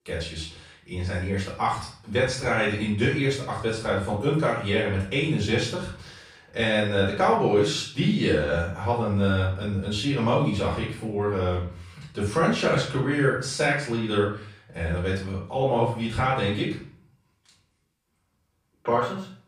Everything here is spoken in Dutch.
catches. In zijn eerste acht wedstrijden. In de eerste acht wedstrijden van een carrière met 61. En uh, de Cowboys die, uh, hadden uh, een, een ceremonie, zag ik. Voor uh, de franchise career sex leader. En dan weten we allemaal over wie het gaat, denk ik. Parsons?